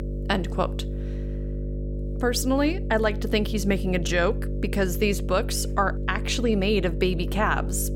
End quote. Personally, I'd like to think he's making a joke because these books are actually made of baby calves.